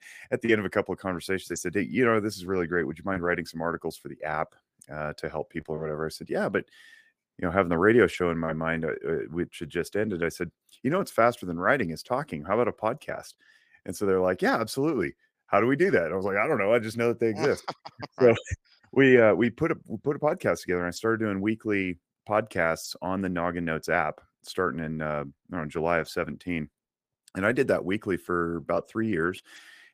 at the end of a couple of conversations they said hey, you know this is really great would you mind writing some articles for the app uh, to help people or whatever i said yeah but you know having the radio show in my mind uh, which had just ended i said you know it's faster than writing is talking how about a podcast and so they're like yeah absolutely how do we do that and i was like i don't know i just know that they exist so. We, uh, we put a we put a podcast together, and I started doing weekly podcasts on the Noggin Notes app starting in uh, July of seventeen, and I did that weekly for about three years,